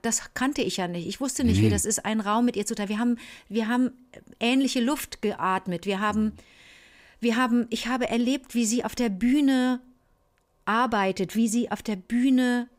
das kannte ich ja nicht. Ich wusste nicht, nee. wie das ist, einen Raum mit ihr zu teilen. Wir haben, wir haben ähnliche Luft geatmet. Wir haben. Wir haben ich habe erlebt, wie sie auf der Bühne arbeitet, wie sie auf der Bühne